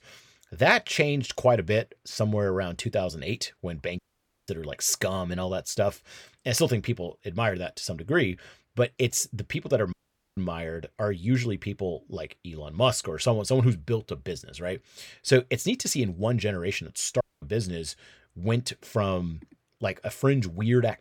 that changed quite a bit somewhere around 2008 when bankers considered like scum and all that stuff and i still think people admire that to some degree but it's the people that are admired are usually people like elon musk or someone someone who's built a business right so it's neat to see in one generation that starting a business went from like a fringe weird